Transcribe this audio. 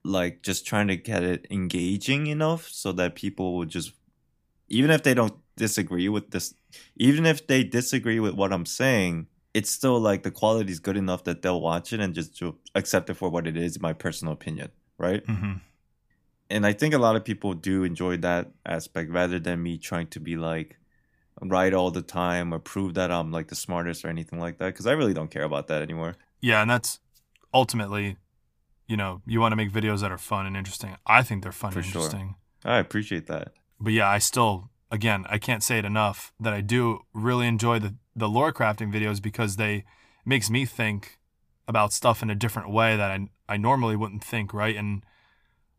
Like just trying to get it engaging enough so that people will just, even if they don't disagree with this, even if they disagree with what I'm saying, it's still like the quality is good enough that they'll watch it and just to accept it for what it is. My personal opinion, right? Mm-hmm. And I think a lot of people do enjoy that aspect rather than me trying to be like write all the time or prove that I'm, like, the smartest or anything like that because I really don't care about that anymore. Yeah, and that's ultimately, you know, you want to make videos that are fun and interesting. I think they're fun For and sure. interesting. I appreciate that. But, yeah, I still, again, I can't say it enough that I do really enjoy the, the lore crafting videos because they makes me think about stuff in a different way that I, I normally wouldn't think, right? And